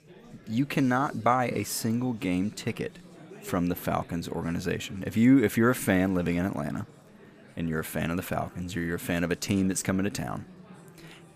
you cannot buy a single game ticket from the Falcons organization. If you if you're a fan living in Atlanta, and you're a fan of the Falcons, or you're a fan of a team that's coming to town